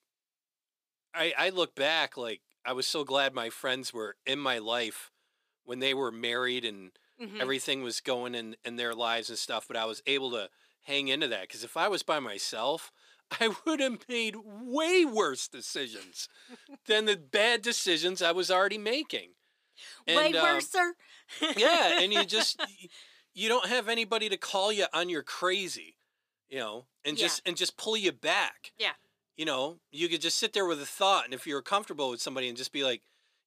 I I look back, like, I was so glad my friends were in my life when they were married and mm-hmm. everything was going in, in their lives and stuff, but I was able to hang into that because if I was by myself... I would have made way worse decisions than the bad decisions I was already making. And, way worse, um, sir. Yeah, and you just—you don't have anybody to call you on your crazy, you know, and yeah. just and just pull you back. Yeah, you know, you could just sit there with a thought, and if you're comfortable with somebody, and just be like,